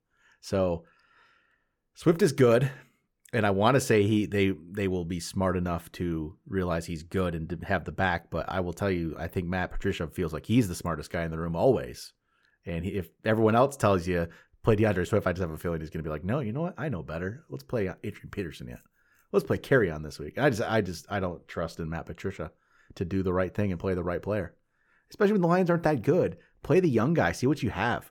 So Swift is good. And I want to say he, they, they will be smart enough to realize he's good and have the back. But I will tell you, I think Matt Patricia feels like he's the smartest guy in the room always. And he, if everyone else tells you play DeAndre Swift, I just have a feeling he's going to be like, no, you know what? I know better. Let's play Adrian Peterson yet. Let's play Carry on this week. I just, I just, I don't trust in Matt Patricia to do the right thing and play the right player, especially when the Lions aren't that good. Play the young guy, see what you have.